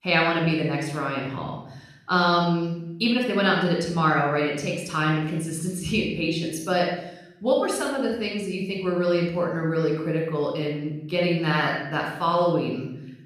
hey i want to be the next ryan hall um, even if they went out and did it tomorrow right it takes time and consistency and patience but what were some of the things that you think were really important or really critical in getting that that following